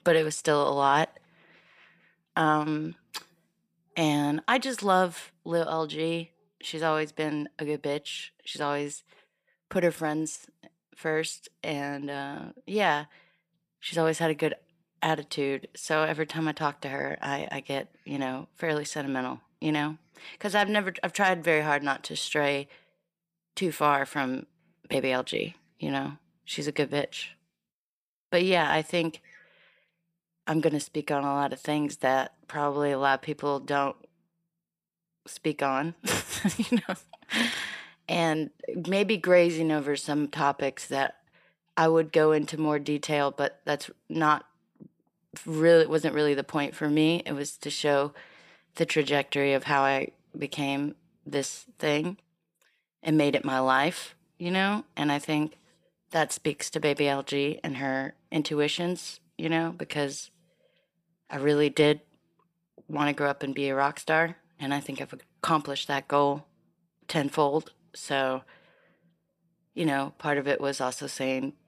but it was still a lot. Um, and I just love Lil LG. She's always been a good bitch. She's always put her friends first. And uh, yeah, she's always had a good attitude. So every time I talk to her, I, I get, you know, fairly sentimental, you know? Because I've never, I've tried very hard not to stray too far from baby LG, you know? She's a good bitch. But yeah, I think I'm going to speak on a lot of things that probably a lot of people don't. Speak on, you know, and maybe grazing over some topics that I would go into more detail, but that's not really, wasn't really the point for me. It was to show the trajectory of how I became this thing and made it my life, you know. And I think that speaks to Baby LG and her intuitions, you know, because I really did want to grow up and be a rock star. And I think I've accomplished that goal tenfold. So, you know, part of it was also saying